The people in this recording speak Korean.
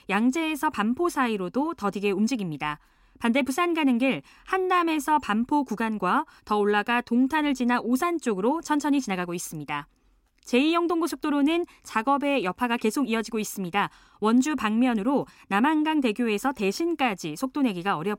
양재에서 반포 사이로도 더디게 움직입니다. 반대 부산 가는 길 한남에서 반포 구간과 더 올라가 동탄을 지나 오산 쪽으로 천천히 지나가고 있습니다. 제2영동고속도로는 작업의 여파가 계속 이어지고 있습니다. 원주 방면으로 남한강 대교에서 대신까지 속도 내기가